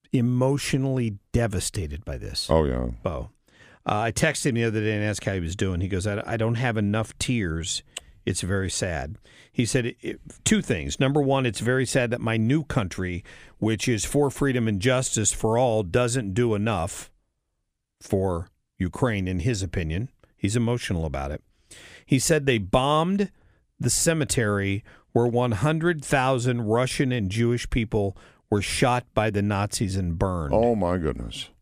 emotionally devastated by this oh yeah oh uh, i texted him the other day and asked how he was doing he goes i, I don't have enough tears it's very sad he said it, it, two things number one it's very sad that my new country which is for freedom and justice for all doesn't do enough for ukraine in his opinion he's emotional about it he said they bombed the cemetery where 100,000 russian and jewish people were shot by the Nazis and burned. Oh my goodness!